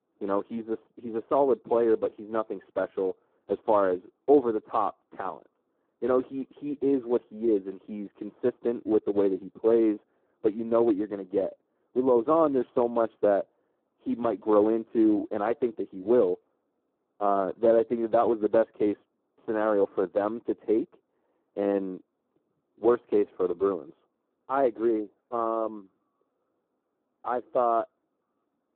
You know, he's a, he's a solid player, but he's nothing special as far as over-the-top talent. You know, he, he is what he is, and he's consistent with the way that he plays. But you know what you're going to get. With Lozon, there's so much that he might grow into, and I think that he will, uh, that I think that that was the best case scenario for them to take. And worst case for the Bruins, I agree. Um, I thought